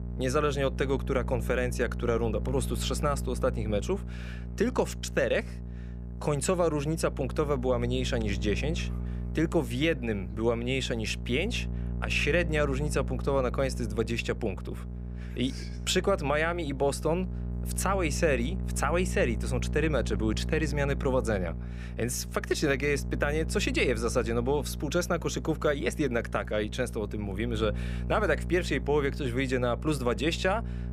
niezależnie od tego, która konferencja, która runda, po prostu z 16 ostatnich meczów, tylko w czterech końcowa różnica punktowa była mniejsza niż 10, tylko w jednym była mniejsza niż 5, a średnia różnica punktowa na koniec jest 20 punktów. I przykład Miami i Boston w całej serii, w całej serii, to są cztery mecze, były cztery zmiany prowadzenia, więc faktycznie takie jest pytanie, co się dzieje w zasadzie, no bo współczesna koszykówka jest jednak taka i często o tym mówimy, że nawet jak w pierwszej połowie ktoś wyjdzie na plus 20,